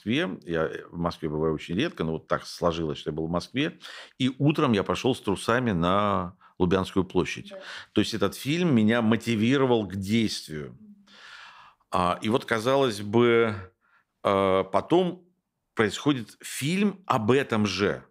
Я в Москве бываю очень редко, но вот так сложилось, что я был в Москве. И утром я пошел с трусами на Лубянскую площадь. Да. То есть этот фильм меня мотивировал к действию. И вот, казалось бы, потом происходит фильм об этом же.